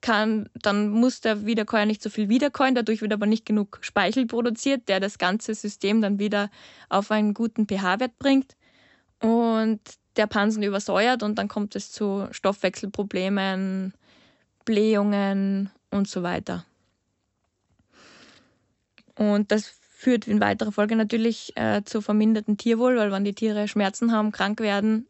kann, dann muss der Wiederkäuer nicht so viel wiederkäuen, dadurch wird aber nicht genug Speichel produziert, der das ganze System dann wieder auf einen guten pH-Wert bringt und der Pansen übersäuert und dann kommt es zu Stoffwechselproblemen, Blähungen und so weiter. Und das führt in weiterer Folge natürlich äh, zu verminderten Tierwohl, weil wenn die Tiere Schmerzen haben, krank werden,